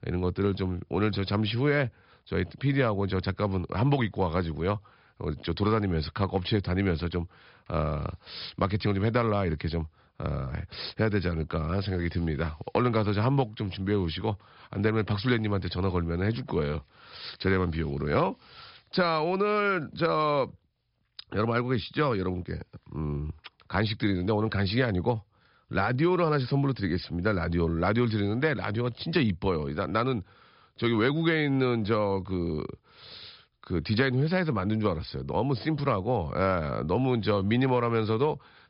이런 것들을 좀 오늘 저 잠시 후에 저희 PD하고 저 작가분 한복 입고 와가지고요. 어, 저 돌아다니면서 각 업체에 다니면서 좀 어, 마케팅을 좀 해달라 이렇게 좀. 아, 해야 되지 않을까 생각이 듭니다. 얼른 가서 저 한복 좀 준비해 보시고, 안 되면 박술래님한테 전화 걸면 해줄 거예요. 저렴한 비용으로요. 자, 오늘, 저, 여러분 알고 계시죠? 여러분께, 음, 간식 드리는데, 오늘 간식이 아니고, 라디오를 하나씩 선물로 드리겠습니다. 라디오 라디오를 드리는데, 라디오가 진짜 이뻐요. 나, 나는, 저기 외국에 있는, 저, 그, 그 디자인 회사에서 만든 줄 알았어요. 너무 심플하고 예, 너무 이제 미니멀하면서도